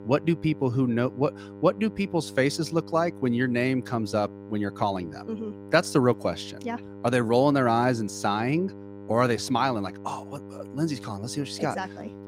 what do people who know what what do people's faces look like when your name comes up when you're calling them mm-hmm. that's the real question yeah are they rolling their eyes and sighing or are they smiling like oh what, what, lindsay's calling let's see what she's exactly. got exactly